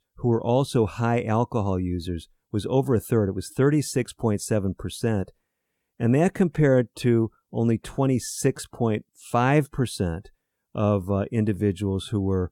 who were also high alcohol users was over a third. It was 36.7 percent. and that compared to only 26.5 percent of uh, individuals who were